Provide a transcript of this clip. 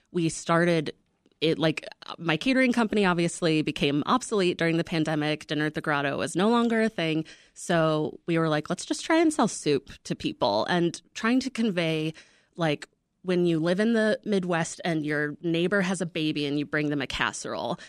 we started it like my catering company obviously became obsolete during the pandemic. Dinner at the grotto was no longer a thing. so we were like, let's just try and sell soup to people and trying to convey like when you live in the Midwest and your neighbor has a baby and you bring them a casserole,